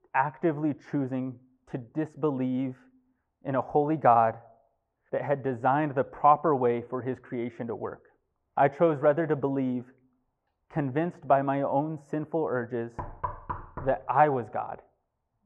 actively choosing to disbelieve in a holy god that had designed the proper way for his creation to work i chose rather to believe convinced by my own sinful urges that I was God